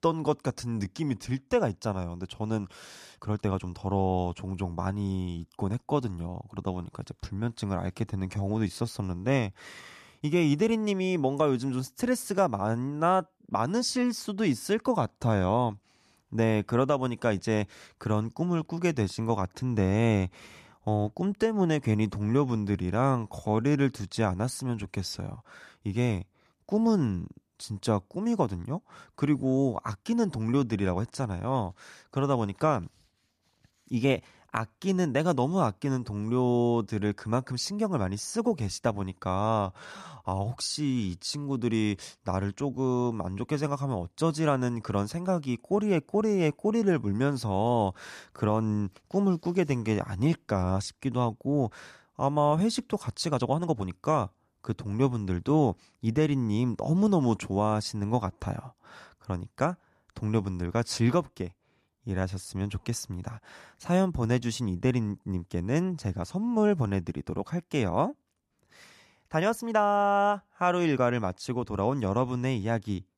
어떤 것 같은 느낌이 들 때가 있잖아요 근데 저는 그럴 때가 좀 덜어 종종 많이 있곤 했거든요 그러다 보니까 이제 불면증을 앓게 되는 경우도 있었었는데 이게 이 대리님이 뭔가 요즘 좀 스트레스가 많나 많으실 수도 있을 것 같아요 네 그러다 보니까 이제 그런 꿈을 꾸게 되신 것 같은데 어~ 꿈 때문에 괜히 동료분들이랑 거리를 두지 않았으면 좋겠어요 이게 꿈은 진짜 꿈이거든요? 그리고 아끼는 동료들이라고 했잖아요. 그러다 보니까 이게 아끼는, 내가 너무 아끼는 동료들을 그만큼 신경을 많이 쓰고 계시다 보니까 아, 혹시 이 친구들이 나를 조금 안 좋게 생각하면 어쩌지라는 그런 생각이 꼬리에 꼬리에 꼬리를 물면서 그런 꿈을 꾸게 된게 아닐까 싶기도 하고 아마 회식도 같이 가자고 하는 거 보니까 그 동료분들도 이대리님 너무너무 좋아하시는 것 같아요. 그러니까 동료분들과 즐겁게 일하셨으면 좋겠습니다. 사연 보내주신 이대리님께는 제가 선물 보내드리도록 할게요. 다녀왔습니다. 하루 일과를 마치고 돌아온 여러분의 이야기